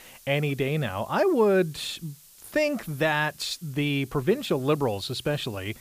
any day now, I would think that the provincial liberals, especially,